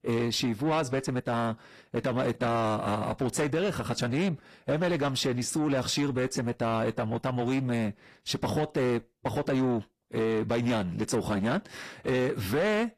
שהיוו אז בעצם את, ה, את, ה, את ה, הפורצי דרך, החדשניים, הם אלה גם שניסו להכשיר בעצם את, ה, את ה, אותם הורים שפחות היו בעניין, לצורך העניין.